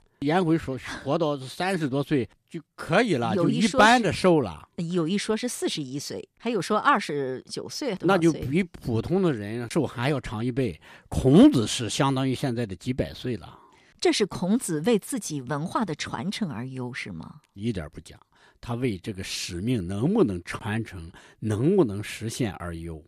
颜回说：“活到三十多岁就可以了，一就一般的寿了。”有一说是四十一岁，还有说二十九岁，那就比普通的人寿还要长一倍。孔子是相当于现在的几百岁了。这是孔子为自己文化的传承而忧，是吗？一点不讲，他为这个使命能不能传承，能不能实现而忧